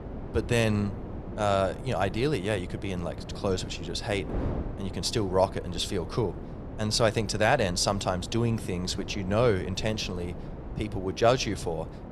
but then, uh, you know, ideally, yeah, you could be in like clothes which you just hate. And you can still rock it and just feel cool. And so I think to that end, sometimes doing things which you know intentionally people would judge you for,